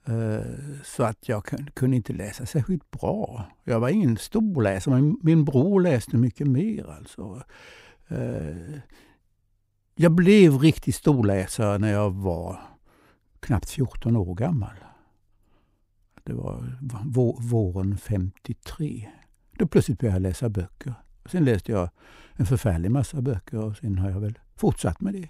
Så att jag kunde inte läsa särskilt bra. Jag var ingen stor läsare. Min, min bror läste mycket mer. Alltså. Jag blev riktigt stor läsare när jag var knappt 14 år gammal. Det var våren 53. Då plötsligt började jag läsa böcker. Sen läste jag en förfärlig massa böcker och sen har jag väl fortsatt med det.